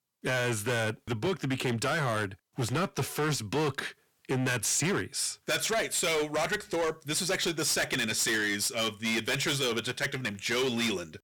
is that the book that became Die Hard. Was not the first book in that series. That's right. So, Roderick Thorpe, this was actually the second in a series of The Adventures of a Detective named Joe Leland.